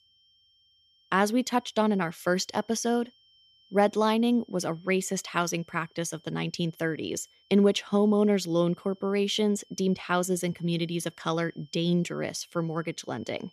As we touched on in our first episode, redlining was a racist housing practice of the 1930s in which homeowners' loan corporations deemed houses in communities of color dangerous for mortgage lending.